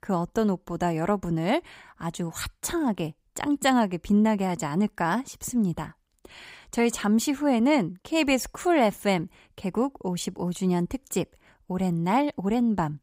그 어떤 옷보다 여러분을 아주 화창하게 짱짱하게 빛나게 하지 않을까 싶습니다. 저희 잠시 후에는 KBS 쿨 FM 개국 55주년 특집 오랜날 오랜밤